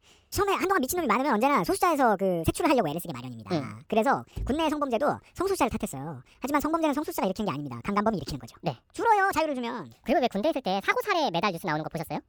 처음에 한동안 미친놈이 많으면 언제나 소수자에서 그, 색출을 하려고 애를 쓰게 마련입니다. 음. 그래서 군내의 성범죄도 성소수자를 탓했어요. 하지만 성범죄는 성수수자가 일으키는 게 아닙니다. 강간범이 일으키는 거죠. 네. 줄어요, 자유를 주면. 그리고 왜 군대에 있을 때 사고 사례 매달 뉴스 나오는 거 보셨어요?